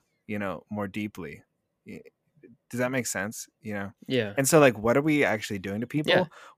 you know, more deeply. Does that make sense, you know? Yeah. And so like what are we actually doing to people?